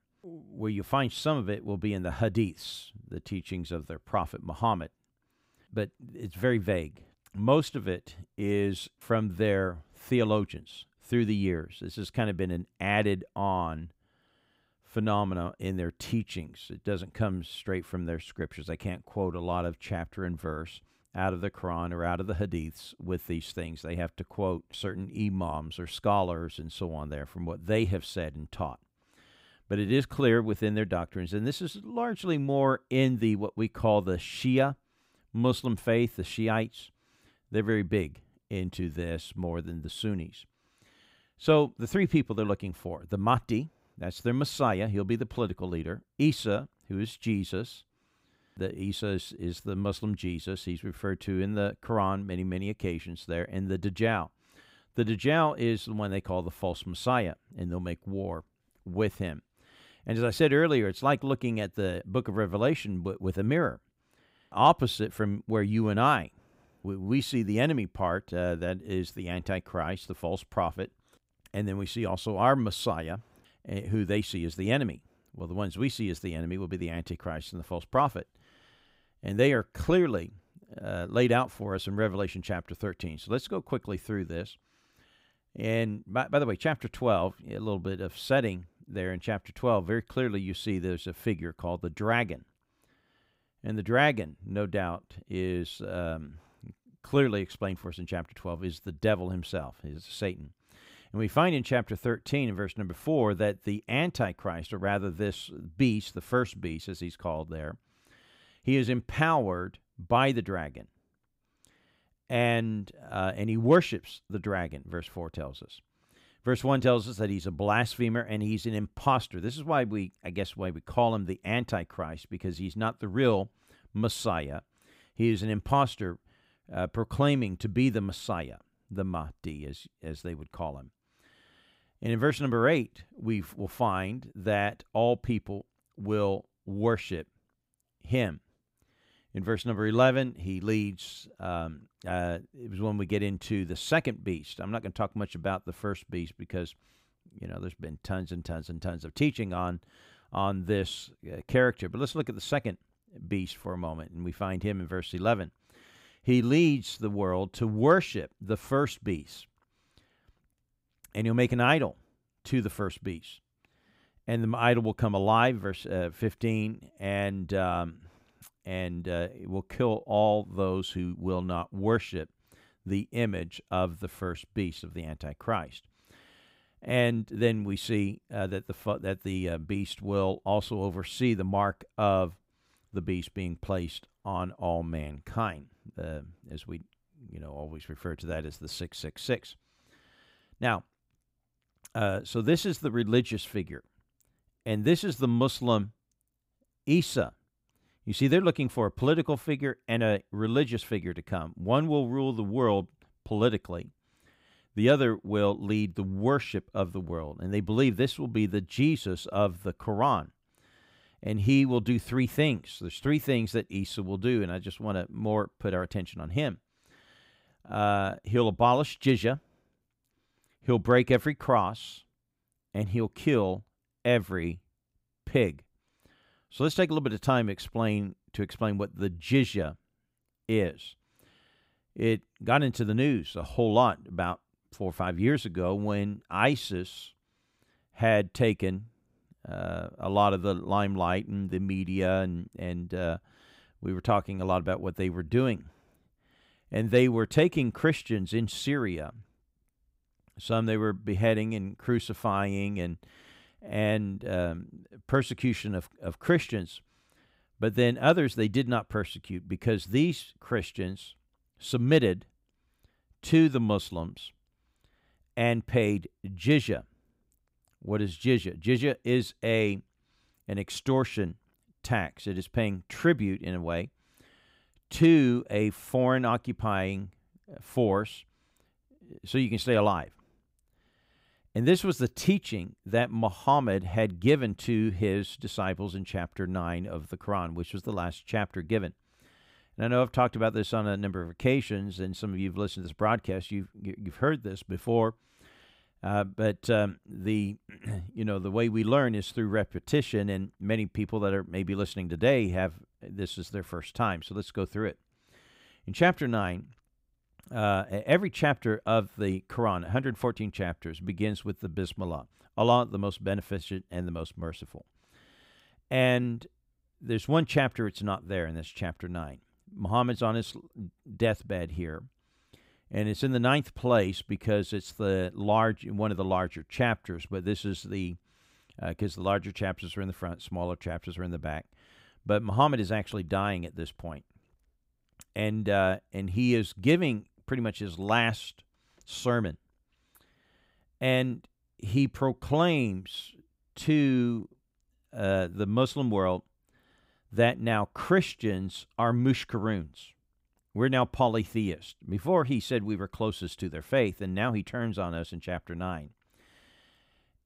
Where you find some of it will be in the Hadiths, the teachings of their prophet Muhammad, but it's very vague. Most of it is from their theologians through the years. This has kind of been an added on phenomena in their teachings it doesn't come straight from their scriptures they can't quote a lot of chapter and verse out of the quran or out of the hadiths with these things they have to quote certain imams or scholars and so on there from what they have said and taught but it is clear within their doctrines and this is largely more in the what we call the shia muslim faith the shiites they're very big into this more than the sunnis so the three people they're looking for the mahdi that's their Messiah. He'll be the political leader. Isa, who is Jesus, the Isa is, is the Muslim Jesus. He's referred to in the Quran many, many occasions there. And the Dajjal, the Dajjal is the one they call the false Messiah, and they'll make war with him. And as I said earlier, it's like looking at the Book of Revelation but with a mirror. Opposite from where you and I, we see the enemy part—that uh, is the Antichrist, the false prophet—and then we see also our Messiah. Who they see as the enemy. Well, the ones we see as the enemy will be the Antichrist and the false prophet. And they are clearly uh, laid out for us in Revelation chapter 13. So let's go quickly through this. And by, by the way, chapter 12, a little bit of setting there in chapter 12, very clearly you see there's a figure called the dragon. And the dragon, no doubt, is um, clearly explained for us in chapter 12, is the devil himself, is Satan and we find in chapter 13, verse number 4, that the antichrist, or rather this beast, the first beast, as he's called there, he is empowered by the dragon. and, uh, and he worships the dragon, verse 4 tells us. verse 1 tells us that he's a blasphemer and he's an impostor. this is why we, i guess why we call him the antichrist, because he's not the real messiah. he is an impostor, uh, proclaiming to be the messiah, the mahdi, as, as they would call him. And in verse number eight, we will find that all people will worship him. In verse number eleven, he leads. Um, uh, it was when we get into the second beast. I'm not going to talk much about the first beast because, you know, there's been tons and tons and tons of teaching on, on this uh, character. But let's look at the second beast for a moment, and we find him in verse eleven. He leads the world to worship the first beast. And he'll make an idol to the first beast, and the idol will come alive. Verse uh, fifteen, and um, and uh, it will kill all those who will not worship the image of the first beast of the Antichrist. And then we see uh, that the fu- that the uh, beast will also oversee the mark of the beast being placed on all mankind, uh, as we you know always refer to that as the six six six. Now. Uh, so this is the religious figure and this is the muslim isa you see they're looking for a political figure and a religious figure to come one will rule the world politically the other will lead the worship of the world and they believe this will be the jesus of the quran and he will do three things there's three things that isa will do and i just want to more put our attention on him uh, he'll abolish jizya He'll break every cross and he'll kill every pig. So let's take a little bit of time to explain, to explain what the Jizya is. It got into the news a whole lot about four or five years ago when ISIS had taken uh, a lot of the limelight and the media, and, and uh, we were talking a lot about what they were doing. And they were taking Christians in Syria. Some they were beheading and crucifying and and um, persecution of, of Christians, but then others they did not persecute because these Christians submitted to the Muslims and paid jizya. What is jizya? Jizya is a an extortion tax. It is paying tribute in a way to a foreign occupying force, so you can stay alive. And this was the teaching that Muhammad had given to his disciples in Chapter Nine of the Quran, which was the last chapter given. And I know I've talked about this on a number of occasions, and some of you have listened to this broadcast; you've you've heard this before. Uh, but um, the you know the way we learn is through repetition, and many people that are maybe listening today have this is their first time. So let's go through it in Chapter Nine. Uh, Every chapter of the Quran, 114 chapters, begins with the Bismillah, Allah, the Most Beneficent and the Most Merciful. And there's one chapter it's not there, and that's Chapter Nine. Muhammad's on his deathbed here, and it's in the ninth place because it's the large one of the larger chapters. But this is the uh, because the larger chapters are in the front, smaller chapters are in the back. But Muhammad is actually dying at this point, and uh, and he is giving pretty much his last sermon and he proclaims to uh, the muslim world that now christians are mushkaroons we're now polytheists before he said we were closest to their faith and now he turns on us in chapter 9